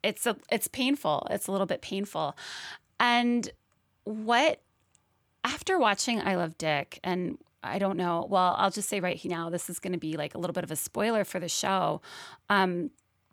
it's a, it's painful. It's a little bit painful. And what, after watching I Love Dick and I don't know, well, I'll just say right now, this is going to be like a little bit of a spoiler for the show. Um,